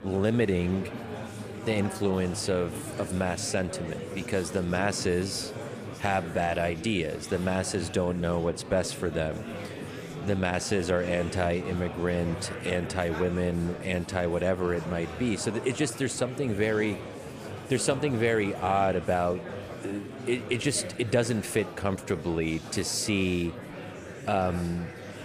limiting. The influence of of mass sentiment because the masses have bad ideas. The masses don't know what's best for them. The masses are anti-immigrant, anti-women, anti-whatever it might be. So it's just there's something very there's something very odd about it. It just it doesn't fit comfortably to see um,